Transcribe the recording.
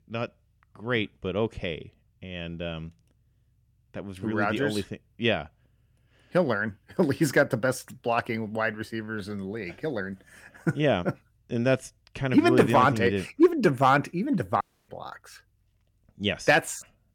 not great but okay and um that was really Rogers. the only thing yeah he'll learn he'll, he's got the best blocking wide receivers in the league he'll learn yeah and that's kind of even really Devonte. even Devonte. even Devonte blocks yes that's